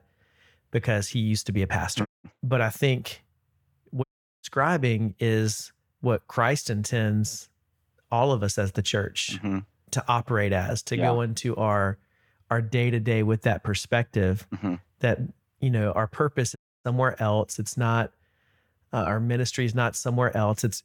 because he used to be a pastor. Mm-hmm. But I think what describing is what Christ intends all of us as the church mm-hmm. to operate as, to yeah. go into our our day-to-day with that perspective mm-hmm. that, you know, our purpose somewhere else. It's not uh, our ministry is not somewhere else. It's